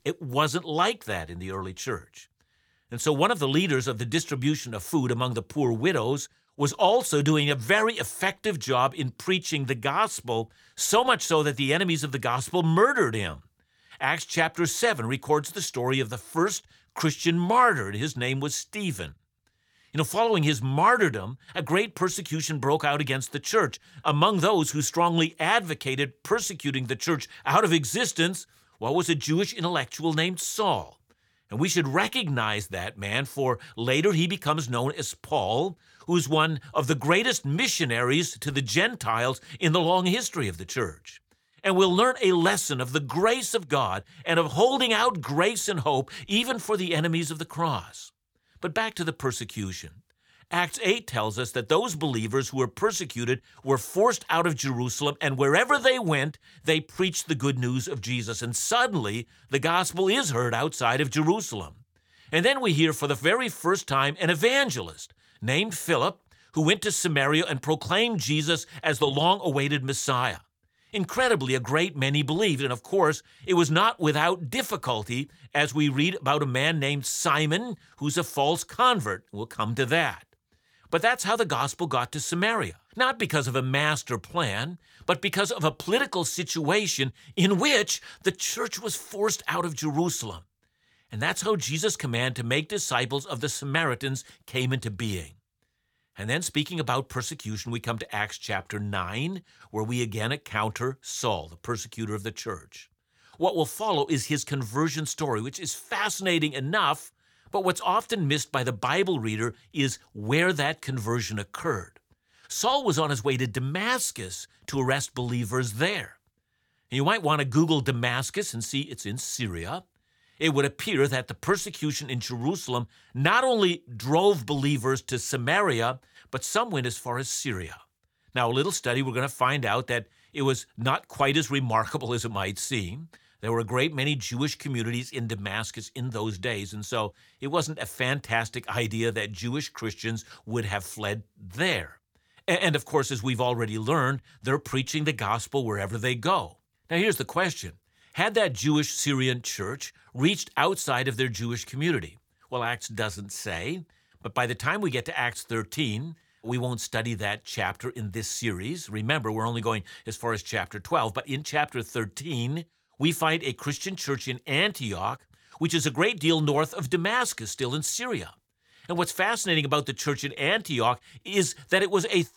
it wasn't like that in the early church and so one of the leaders of the distribution of food among the poor widows was also doing a very effective job in preaching the gospel so much so that the enemies of the gospel murdered him acts chapter 7 records the story of the first christian martyr his name was stephen you know, following his martyrdom, a great persecution broke out against the church. Among those who strongly advocated persecuting the church out of existence well, was a Jewish intellectual named Saul. And we should recognize that man, for later he becomes known as Paul, who is one of the greatest missionaries to the Gentiles in the long history of the church. And we'll learn a lesson of the grace of God and of holding out grace and hope even for the enemies of the cross. But back to the persecution. Acts 8 tells us that those believers who were persecuted were forced out of Jerusalem, and wherever they went, they preached the good news of Jesus. And suddenly, the gospel is heard outside of Jerusalem. And then we hear, for the very first time, an evangelist named Philip who went to Samaria and proclaimed Jesus as the long awaited Messiah. Incredibly, a great many believed, and of course, it was not without difficulty, as we read about a man named Simon, who's a false convert. We'll come to that. But that's how the gospel got to Samaria not because of a master plan, but because of a political situation in which the church was forced out of Jerusalem. And that's how Jesus' command to make disciples of the Samaritans came into being. And then, speaking about persecution, we come to Acts chapter 9, where we again encounter Saul, the persecutor of the church. What will follow is his conversion story, which is fascinating enough, but what's often missed by the Bible reader is where that conversion occurred. Saul was on his way to Damascus to arrest believers there. And you might want to Google Damascus and see it's in Syria. It would appear that the persecution in Jerusalem not only drove believers to Samaria, but some went as far as Syria. Now, a little study, we're going to find out that it was not quite as remarkable as it might seem. There were a great many Jewish communities in Damascus in those days, and so it wasn't a fantastic idea that Jewish Christians would have fled there. And of course, as we've already learned, they're preaching the gospel wherever they go. Now, here's the question. Had that Jewish Syrian church reached outside of their Jewish community? Well, Acts doesn't say. But by the time we get to Acts 13, we won't study that chapter in this series. Remember, we're only going as far as chapter 12. But in chapter 13, we find a Christian church in Antioch, which is a great deal north of Damascus, still in Syria. And what's fascinating about the church in Antioch is that it was a